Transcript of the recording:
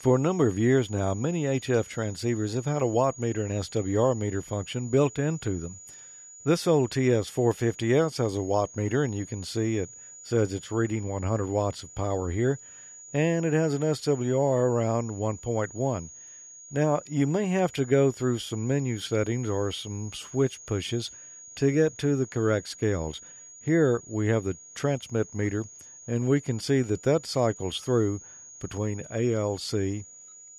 For a number of years now, many HF transceivers have had a watt meter and SWR meter function built into them. This old TS450S has a watt meter, and you can see it says it's reading 100 watts of power here, and it has an SWR around 1.1. Now, you may have to go through some menu settings or some switch pushes. To get to the correct scales, here we have the transmit meter and we can see that that cycles through between ALC